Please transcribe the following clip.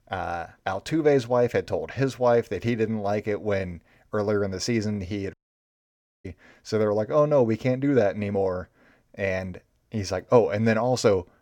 uh, Altuve's wife had told his wife that he didn't like it when earlier in the season he had jersey. So they were like, "Oh no, we can't do that anymore." And he's like, "Oh, and then also